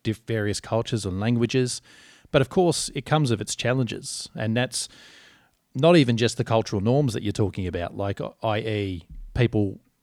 diff- various cultures and languages. But of course, it comes with its challenges, and that's not even just the cultural norms that you're talking about, like, i.e., people